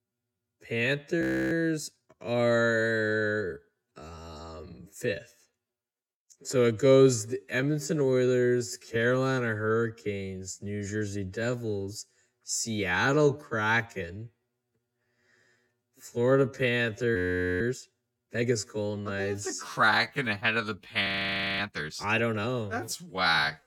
panthers, panthers are um fifth so it goes: the Edmonton Oilers, Carolina Hurricanes, New Jersey Devils, Seattle Kraken, Florida Panthers, Vegas Golden Knights. The Kraken ahead of the Panthers. I don't know. That's whack.